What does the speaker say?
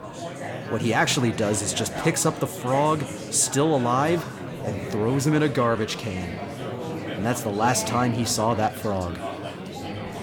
What he actually does is just picks up the frog, still alive, and throws him in a garbage can. And that's the last time he saw that frog.